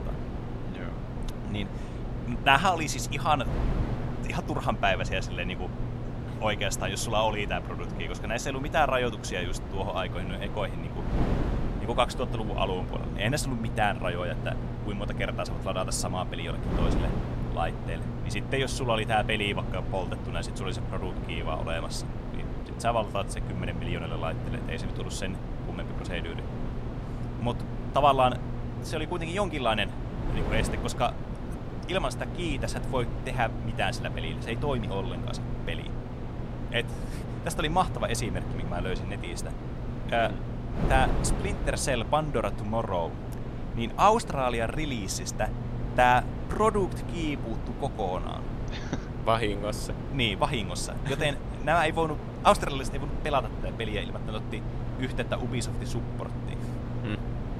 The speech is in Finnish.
Nämähän no. niin, oli siis ihan, ihan turhanpäiväisiä sellaisia oikeastaan, jos sulla oli tämä produktki, koska näissä ei ollut mitään rajoituksia just tuohon aikoihin, noin ekoihin, niin kuin, niin kuin, 2000-luvun alun puolella, niin ei näissä ollut mitään rajoja, että kuin monta kertaa sä voit ladata samaa peliä jollekin toiselle laitteelle, niin sitten jos sulla oli tämä peli vaikka poltettu, ja sitten sulla oli se produktki vaan olemassa, niin sitten sä valtaat se 10 miljoonalle laitteelle, että ei se nyt ollut sen kummempi proseduuri. Mutta tavallaan se oli kuitenkin jonkinlainen niin kuin este, koska... Ilman sitä kiitä, sä et voi tehdä mitään sillä pelillä. Se ei toimi ollenkaan se peli. Et, tästä oli mahtava esimerkki, minkä mä löysin netistä. Mm. Tämä Splinter Cell Pandora Tomorrow, niin Australian releaseistä tämä product kokonaan. kokonaan. Vahingossa. Niin, vahingossa. Joten nämä ei voinut, australialaiset ei voinut pelata tätä peliä ilman, että ne otti yhteyttä Ubisoftin supportti. Mm.